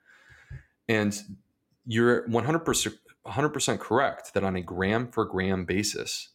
And you're 100. percent 100% correct that on a gram-for-gram gram basis,